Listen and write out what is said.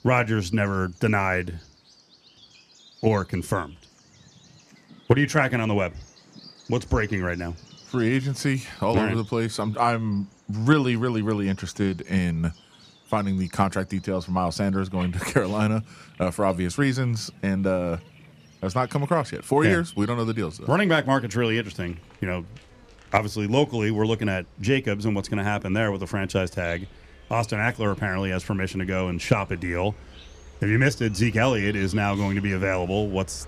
Rodgers never denied or confirmed. What are you tracking on the web? What's breaking right now? Free agency all, all over right. the place. I'm I'm really really really interested in finding the contract details for miles sanders going to carolina uh, for obvious reasons and uh, has not come across yet four yeah. years we don't know the deals though. running back markets really interesting you know obviously locally we're looking at jacobs and what's going to happen there with the franchise tag austin ackler apparently has permission to go and shop a deal if you missed it zeke Elliott is now going to be available what's